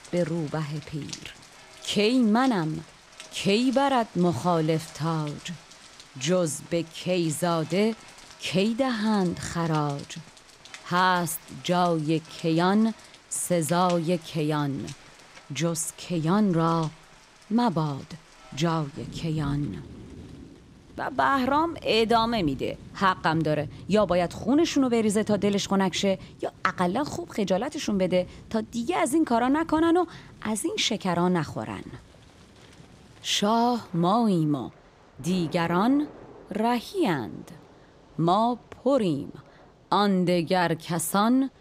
به روبه پیر کی منم کی برد مخالف تاج جز به کی زاده کی دهند خراج هست جای کیان سزای کیان جز کیان را مباد جای کیان و بهرام ادامه میده حقم داره یا باید خونشون رو بریزه تا دلش خنک شه یا اقلا خوب خجالتشون بده تا دیگه از این کارا نکنن و از این شکران نخورن شاه ما ایم و دیگران رهی اند. ما پریم آن دگر کسان